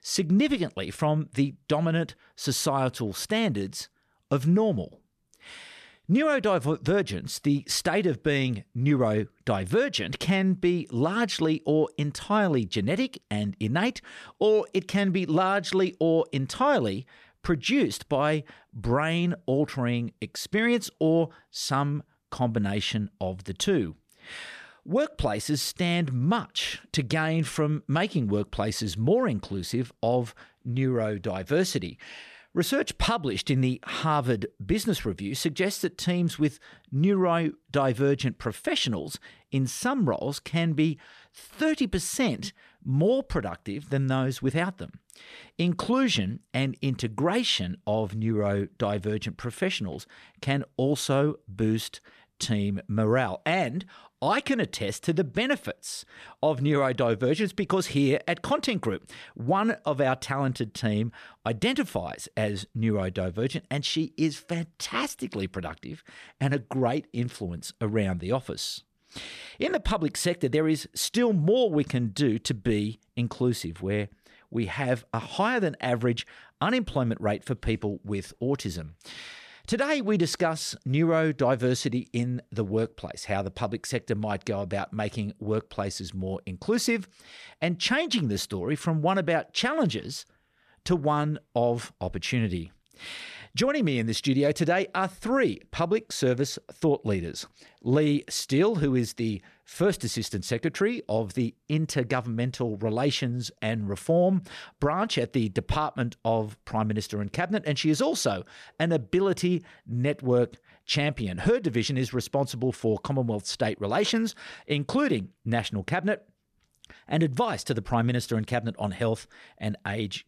significantly from the dominant societal standards of normal. Neurodivergence, the state of being neurodivergent, can be largely or entirely genetic and innate, or it can be largely or entirely produced by brain altering experience or some combination of the two. Workplaces stand much to gain from making workplaces more inclusive of neurodiversity. Research published in the Harvard Business Review suggests that teams with neurodivergent professionals in some roles can be 30% more productive than those without them. Inclusion and integration of neurodivergent professionals can also boost team morale and, I can attest to the benefits of neurodivergence because here at Content Group, one of our talented team identifies as neurodivergent and she is fantastically productive and a great influence around the office. In the public sector, there is still more we can do to be inclusive, where we have a higher than average unemployment rate for people with autism. Today, we discuss neurodiversity in the workplace, how the public sector might go about making workplaces more inclusive, and changing the story from one about challenges to one of opportunity. Joining me in the studio today are three public service thought leaders. Lee Steele, who is the first Assistant Secretary of the Intergovernmental Relations and Reform branch at the Department of Prime Minister and Cabinet, and she is also an Ability Network Champion. Her division is responsible for Commonwealth state relations, including National Cabinet and advice to the prime minister and cabinet on health and age